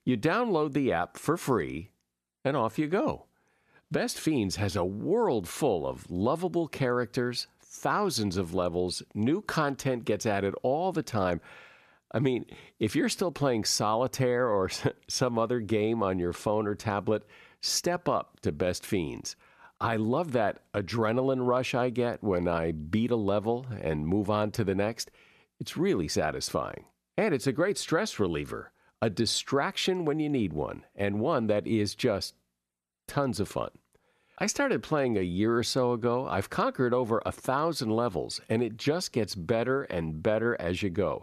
You download the app for free, and off you go. Best Fiends has a world full of lovable characters, thousands of levels, new content gets added all the time. I mean, if you're still playing Solitaire or some other game on your phone or tablet, step up to Best Fiends. I love that adrenaline rush I get when I beat a level and move on to the next. It's really satisfying. And it's a great stress reliever, a distraction when you need one, and one that is just tons of fun. I started playing a year or so ago. I've conquered over a thousand levels, and it just gets better and better as you go.